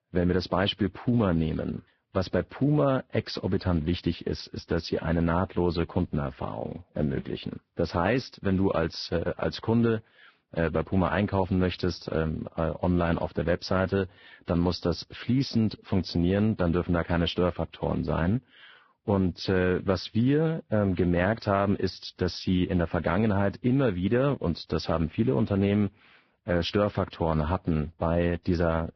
wenn wir das Beispiel Puma nehmen. Was bei Puma exorbitant wichtig ist, ist, dass sie eine nahtlose Kundenerfahrung ermöglichen. Das heißt, wenn du als, äh, als Kunde äh, bei Puma einkaufen möchtest, ähm, äh, online auf der Webseite, dann muss das fließend funktionieren, dann dürfen da keine Störfaktoren sein. Und äh, was wir äh, gemerkt haben, ist, dass sie in der Vergangenheit immer wieder, und das haben viele Unternehmen, Störfaktoren hatten bei dieser